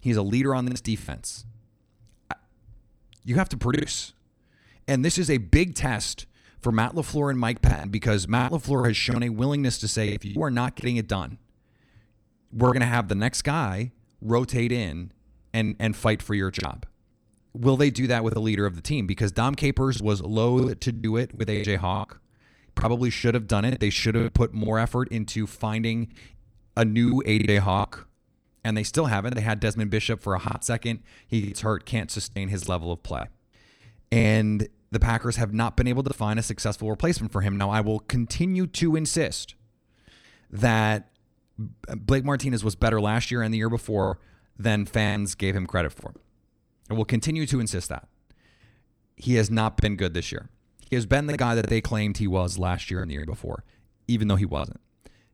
he's a leader on this defense. you have to produce. and this is a big test for matt lafleur and mike patton because matt lafleur has shown a willingness to say, if you are not getting it done, we're going to have the next guy rotate in and, and fight for your job. will they do that with a leader of the team? because dom capers was loath to do it with aj hawk. probably should have done it. they should have put more effort into finding a new AJ Hawk, and they still haven't. They had Desmond Bishop for a hot second. He gets hurt, can't sustain his level of play. And the Packers have not been able to find a successful replacement for him. Now, I will continue to insist that Blake Martinez was better last year and the year before than fans gave him credit for. I will continue to insist that. He has not been good this year. He has been the guy that they claimed he was last year and the year before, even though he wasn't